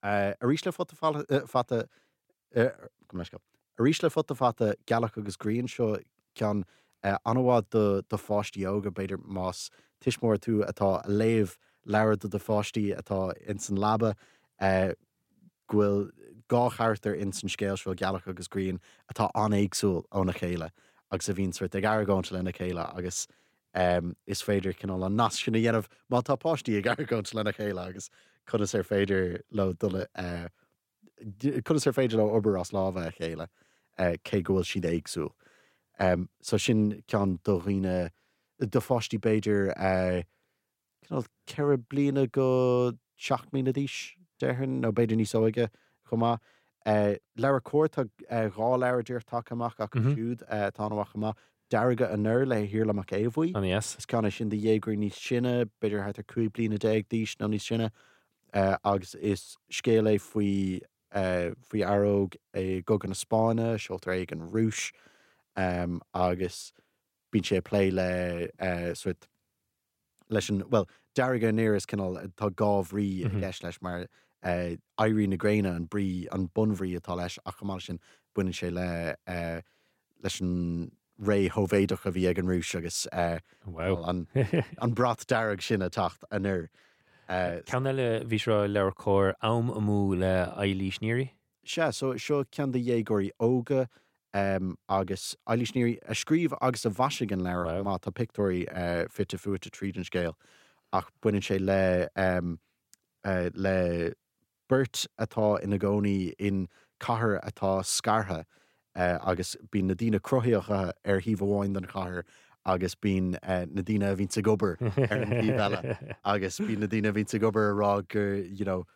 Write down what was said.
Erichle uh, Fotofater uh, Fatte er uh, come ascap Erichle Fotofater Green show. can uh, anawad the d- the d- fast Bader moss Tishmorethu at a live Larad the d- d- fasty at a laba uh, guil Garcharter instant Schersville Galacog's Green at a onegsul onakela Agsavinsat degaragonto lenakela Agus um is Frederik onal national yet of Baltaposti Agus Kunnen ze er vaker looddule, kunnen ze er vaker over rotslava gelegd, uh, kegelschieten kan dorine de uh, si um, so do do forstie uh, no, bij uh, uh, mm -hmm. uh, um, yes. de, kan al go chakminadish meenadish, daarin, of bij de niezoige, koma, lera korte, ga lera dier tachemak, akkooft, thano akkoma, dargen en ner, le hier En yes. Is in de jager nie schinne, bij de hater kubline deeg Uh Augus is Shale Fuarog uh fwi arog e Gogan Ospauna, Shotragen rush um Augus Binche Playle uh Swit leshen, well Darigo Neris can all uh re, gauvri mm-hmm. lesh mar uh Irene Graina and Brie and Bun Vri atolesh Akamonishin le, uh Leshan Ray Hove Kavia Gan Rush I guess uh Wow on Brat Dark Shinata and her uh, can the le, Vishra Larocor Aum Amule le Neri? Sha, so Sho can the Yegori Oga, um, Agus Eilish Neri, a scrive Agus of Vashigan Larocor, well. Mata Pictori, uh, fit to Fuat Treatin's Gale, Ach Buninche, le, um, uh, le Bert, Ata in Agoni, in Kahar, Ata Scarha, uh, Agus Binadina Crohioha, Erhiva Wind Kahar. Augustin, Nadina, Vincent Gobber. Nadina, Vincent Gobber, Roger, Bella. Mu,